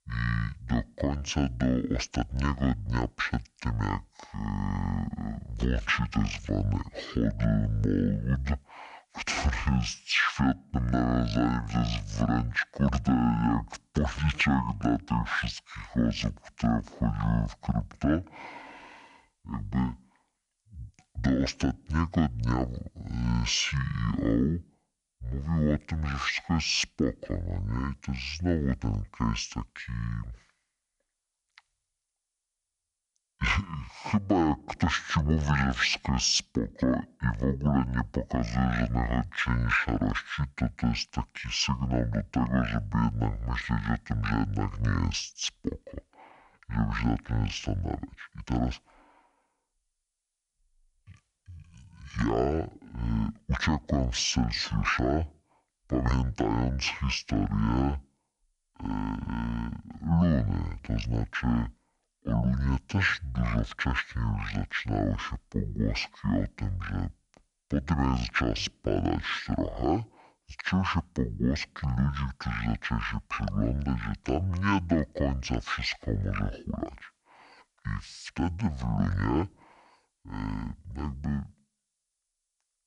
I do końca, do ostatniego dnia przed tym, jak włączyli tak zwany hodl mold, który jest świetnym nawiązaniem, to jest wręcz kurde, jak policzek dla tych wszystkich osób, które wchodziły w krypto, jakby do ostatniego dnia CEO mówił o tym, że wszystko jest spoko, no nie? I to jest znowu ten case taki... I chyba jak ktoś ci mówi, że wszystko jest spoko i w ogóle nie pokazuje żadnych odcieni szarości, to to jest taki sygnał do tego, żeby jednak myśleć o tym, że jednak nie jest spoko i żeby się zacząć zastanawiać. I teraz ja y, uciekłem z Celsjusza, pamiętając historię y, Luny, to znaczy... O Lunie też dużo wcześniej już zaczynały się pogłoski o tym, że po tym, jak zaczęła spadać trochę, zaczęły się pogłoski ludzi, którzy zaczęli się przyglądać, że tam nie do końca wszystko może hulać. I wtedy w Lunie, jakby